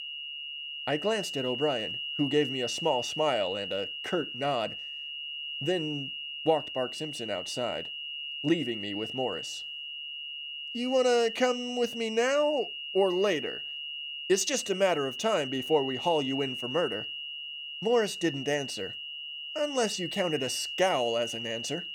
I glanced at O'Brien, who gave me a small smile and a curt nod, then walked Bark Simpson outside, leaving me with Morris. You wanna come with me now or later? It's just a matter of time before we haul you in for murder. Morris didn't answer, unless you counted a scowl as an answer.